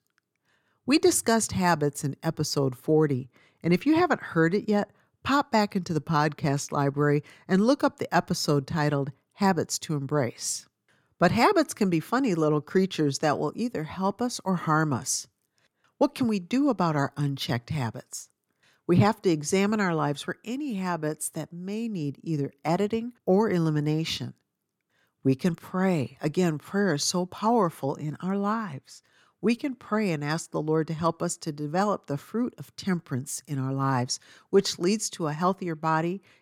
We discussed habits in episode 40, and if you haven't heard it yet, pop back into the podcast library and look up the episode titled Habits to Embrace. But habits can be funny little creatures that will either help us or harm us. What can we do about our unchecked habits? We have to examine our lives for any habits that may need either editing or elimination. We can pray. Again, prayer is so powerful in our lives. We can pray and ask the Lord to help us to develop the fruit of temperance in our lives, which leads to a healthier body